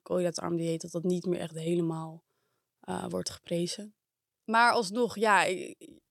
koolhydratarm dieet, dat dat niet meer echt helemaal uh, wordt geprezen. Maar alsnog, ja,